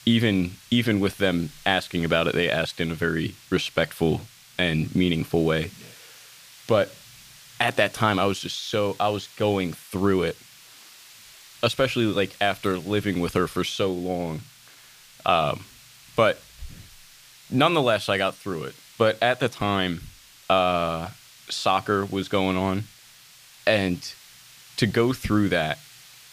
even even with them asking about it they asked in a very respectful and meaningful way yeah. but at that time i was just so i was going through it especially like after living with her for so long um but nonetheless I got through it but at the time uh soccer was going on and to go through that